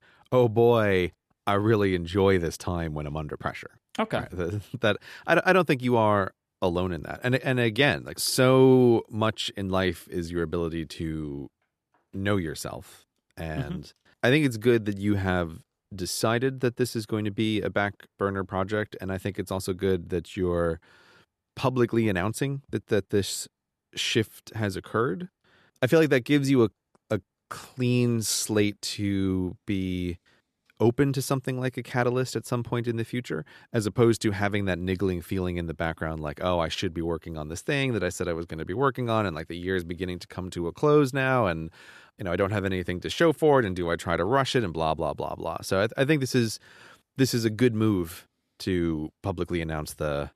oh boy. I really enjoy this time when I'm under pressure. Okay. Right. That, that I don't think you are alone in that. And and again, like so much in life is your ability to know yourself. And mm-hmm. I think it's good that you have decided that this is going to be a back burner project and I think it's also good that you're publicly announcing that that this shift has occurred. I feel like that gives you a a clean slate to be open to something like a catalyst at some point in the future, as opposed to having that niggling feeling in the background, like, oh, I should be working on this thing that I said I was going to be working on. And like the year is beginning to come to a close now and you know I don't have anything to show for it. And do I try to rush it and blah blah blah blah. So I, th- I think this is this is a good move to publicly announce the